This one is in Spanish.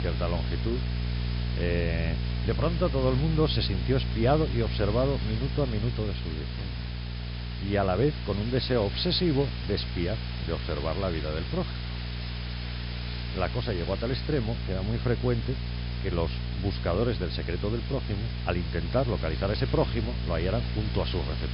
longitud. Eh, de pronto todo el mundo se sintió espiado y observado minuto a minuto de su vida. Mm. Y a la vez con un deseo obsesivo de espiar, de observar la vida del prójimo. La cosa llegó a tal extremo que era muy frecuente que los buscadores del secreto del prójimo, al intentar localizar a ese prójimo, lo hallaran junto a su